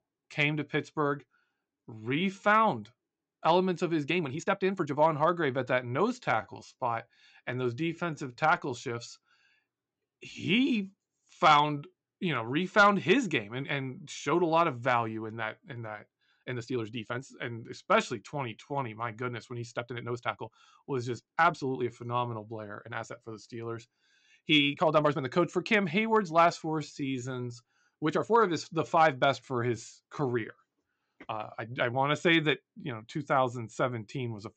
came to Pittsburgh, refound elements of his game. When he stepped in for Javon Hargrave at that nose tackle spot and those defensive tackle shifts, he found, you know, refound his game and, and showed a lot of value in that, in that, in the Steelers defense. And especially 2020, my goodness, when he stepped in at nose tackle, was just absolutely a phenomenal player and asset for the Steelers. He called Dunbar's been the coach for Kim Hayward's last four seasons, which are four of his, the five best for his career. Uh, I, I want to say that, you know, 2017 was a